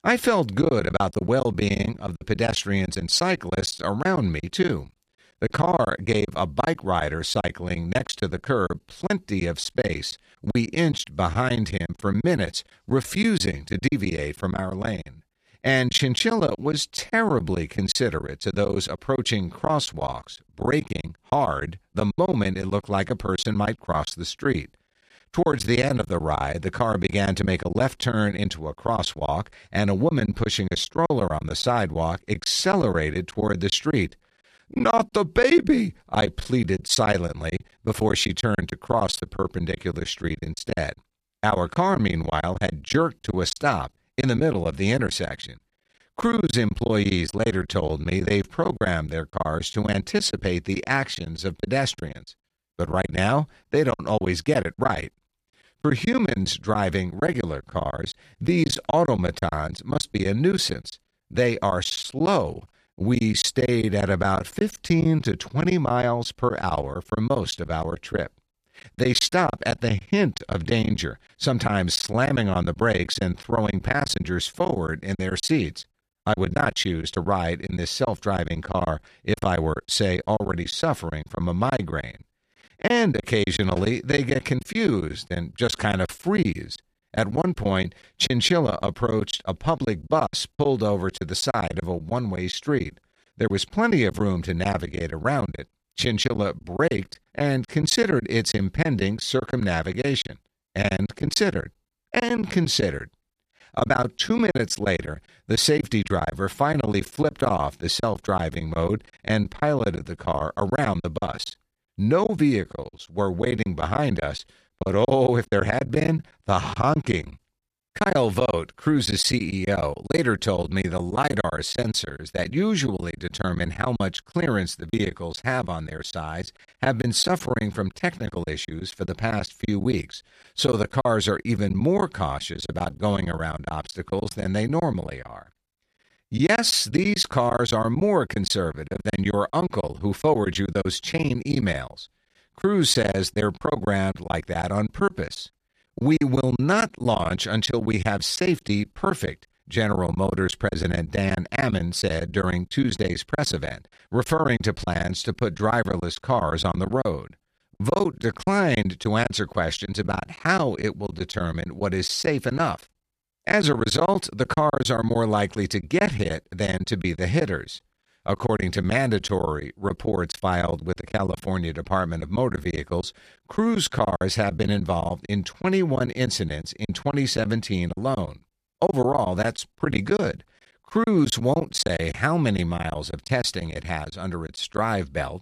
I felt good about the well being of the pedestrians and cyclists around me, too. The car gave a bike rider cycling next to the curb plenty of space. We inched behind him for minutes, refusing to deviate from our lane. And Chinchilla was terribly considerate to those approaching crosswalks, braking hard the moment it looked like a person might cross the street. Towards the end of the ride, the car began to make a left turn into a crosswalk, and a woman pushing a stroller on the sidewalk accelerated toward the street. Not the baby, I pleaded silently before she turned to cross the perpendicular street instead. Our car meanwhile had jerked to a stop in the middle of the intersection. Cruise employees later told me they've programmed their cars to anticipate the actions of pedestrians, but right now they don't always get it right. For humans driving regular cars, these automatons must be a nuisance. They are slow. We stayed at about 15 to 20 miles per hour for most of our trip. They stop at the hint of danger, sometimes slamming on the brakes and throwing passengers forward in their seats. I would not choose to ride in this self driving car if I were, say, already suffering from a migraine. And occasionally they get confused and just kind of freeze. At one point, Chinchilla approached a public bus pulled over to the side of a one way street. There was plenty of room to navigate around it. Chinchilla braked and considered its impending circumnavigation, and considered, and considered. About two minutes later, the safety driver finally flipped off the self driving mode and piloted the car around the bus. No vehicles were waiting behind us. But oh, if there had been the honking. Kyle Vogt, Cruise's CEO, later told me the LIDAR sensors that usually determine how much clearance the vehicles have on their sides have been suffering from technical issues for the past few weeks, so the cars are even more cautious about going around obstacles than they normally are. Yes, these cars are more conservative than your uncle who forwards you those chain emails. Cruz says they're programmed like that on purpose. We will not launch until we have safety perfect, General Motors President Dan Ammon said during Tuesday's press event, referring to plans to put driverless cars on the road. Vote declined to answer questions about how it will determine what is safe enough. As a result, the cars are more likely to get hit than to be the hitters. According to mandatory reports filed with the California Department of Motor Vehicles, cruise cars have been involved in 21 incidents in 2017 alone. Overall, that's pretty good. Cruise won't say how many miles of testing it has under its drive